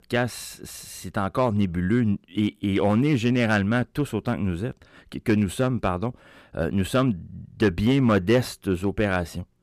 c'est encore nébuleux et, et on est généralement tous autant que nous êtes, que nous sommes, pardon, euh, nous sommes de bien modestes opérations.